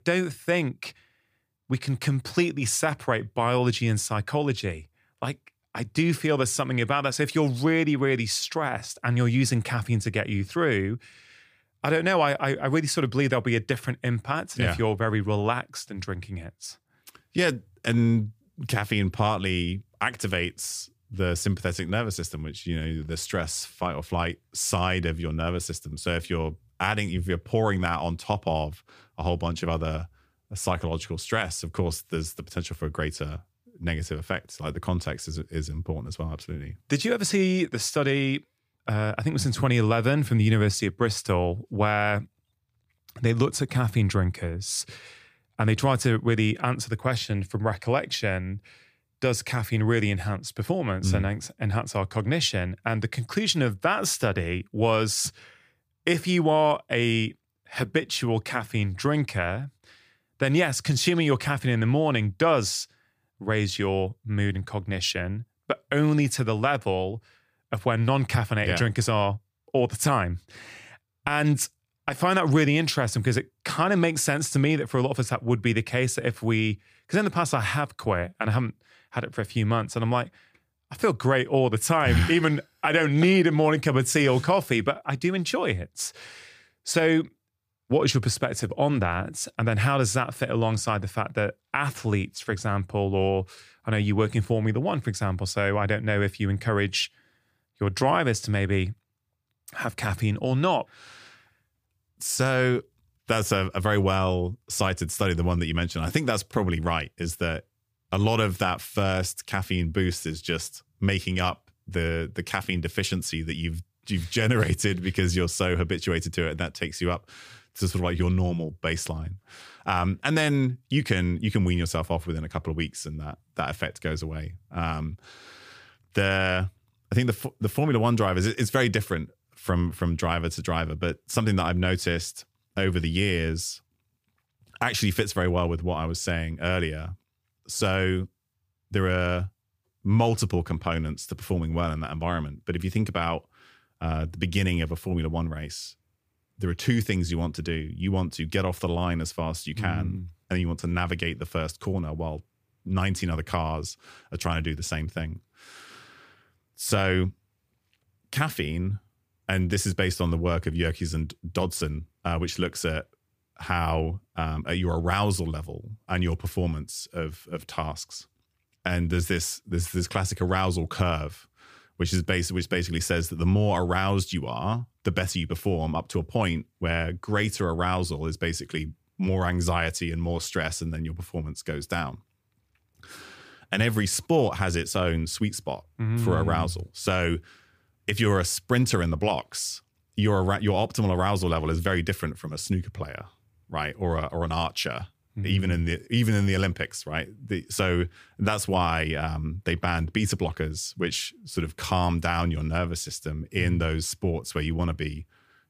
don't think we can completely separate biology and psychology like I do feel there's something about that. So if you're really, really stressed and you're using caffeine to get you through, I don't know. I, I really sort of believe there'll be a different impact and yeah. if you're very relaxed and drinking it. Yeah. And caffeine partly activates the sympathetic nervous system, which, you know, the stress fight or flight side of your nervous system. So if you're adding, if you're pouring that on top of a whole bunch of other psychological stress, of course, there's the potential for a greater. Negative effects like the context is, is important as well. Absolutely. Did you ever see the study? Uh, I think it was in 2011 from the University of Bristol where they looked at caffeine drinkers and they tried to really answer the question from recollection does caffeine really enhance performance mm. and en- enhance our cognition? And the conclusion of that study was if you are a habitual caffeine drinker, then yes, consuming your caffeine in the morning does raise your mood and cognition but only to the level of where non-caffeinated yeah. drinkers are all the time. And I find that really interesting because it kind of makes sense to me that for a lot of us that would be the case that if we because in the past I have quit and I haven't had it for a few months and I'm like I feel great all the time. Even I don't need a morning cup of tea or coffee, but I do enjoy it. So What's your perspective on that, and then how does that fit alongside the fact that athletes, for example, or I know you work for me the one for example, so I don't know if you encourage your drivers to maybe have caffeine or not so that's a, a very well cited study, the one that you mentioned I think that's probably right is that a lot of that first caffeine boost is just making up the, the caffeine deficiency that you've you've generated because you're so habituated to it and that takes you up. This sort of like your normal baseline, um, and then you can you can wean yourself off within a couple of weeks, and that that effect goes away. Um, the I think the the Formula One drivers it's very different from from driver to driver, but something that I've noticed over the years actually fits very well with what I was saying earlier. So there are multiple components to performing well in that environment. But if you think about uh, the beginning of a Formula One race. There are two things you want to do. You want to get off the line as fast as you can, mm. and you want to navigate the first corner while 19 other cars are trying to do the same thing. So, caffeine, and this is based on the work of Yerkes and Dodson, uh, which looks at how um, at your arousal level and your performance of, of tasks. And there's this, there's this classic arousal curve. Which, is basically, which basically says that the more aroused you are, the better you perform up to a point where greater arousal is basically more anxiety and more stress, and then your performance goes down. And every sport has its own sweet spot mm. for arousal. So if you're a sprinter in the blocks, your, your optimal arousal level is very different from a snooker player, right? Or, a, or an archer. Mm-hmm. Even in the even in the Olympics, right? The, so that's why um, they banned beta blockers, which sort of calm down your nervous system in mm-hmm. those sports where you want to be